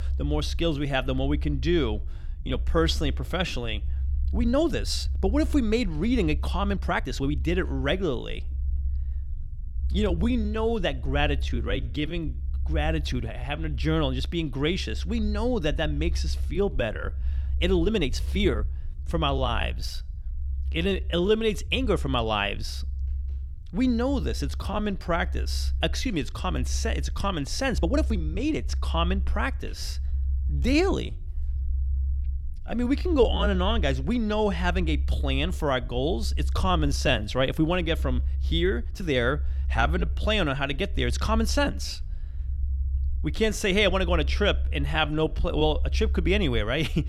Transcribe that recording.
the more skills we have, the more we can do, you know, personally and professionally. We know this. But what if we made reading a common practice where we did it regularly? You know, we know that gratitude, right? Giving gratitude, having a journal, just being gracious, we know that that makes us feel better. It eliminates fear from our lives. It eliminates anger from our lives. We know this. It's common practice. Excuse me, it's common sense. It's common sense, but what if we made it common practice daily? I mean, we can go on and on, guys. We know having a plan for our goals, it's common sense, right? If we want to get from here to there, having a plan on how to get there, it's common sense. We can't say, hey, I want to go on a trip and have no plan. Well, a trip could be anywhere, right?